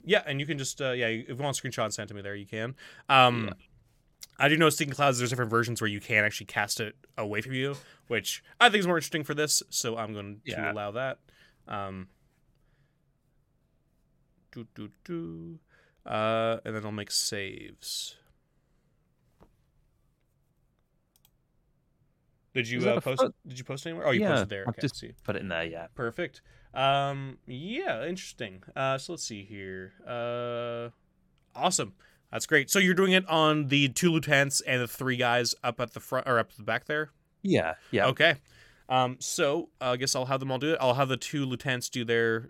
yeah and you can just uh, yeah if you want screenshot and send to me there you can um yeah. i do know stinking clouds there's different versions where you can actually cast it away from you which i think is more interesting for this so i'm going to yeah. allow that um doo-doo-doo. uh and then i'll make saves Did you uh, post? Did you post anywhere? Oh, you posted there. Okay, put it in there. Yeah. Perfect. Um, yeah, interesting. Uh, so let's see here. Uh, awesome. That's great. So you're doing it on the two lieutenants and the three guys up at the front or up the back there? Yeah. Yeah. Okay. Um, so uh, I guess I'll have them all do it. I'll have the two lieutenants do their